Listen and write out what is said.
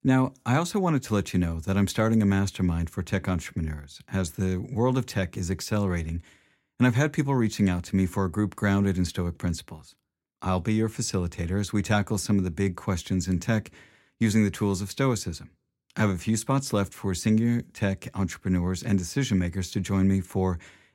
Now, I also wanted to let you know that I'm starting a mastermind for tech entrepreneurs as the world of tech is accelerating, and I've had people reaching out to me for a group grounded in Stoic principles. I'll be your facilitator as we tackle some of the big questions in tech using the tools of Stoicism. I have a few spots left for senior tech entrepreneurs and decision makers to join me for